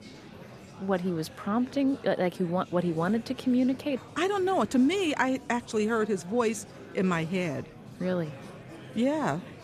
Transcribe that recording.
what he was prompting, like he want, what he wanted to communicate? I don't know. To me, I actually heard his voice in my head. Really? Yeah.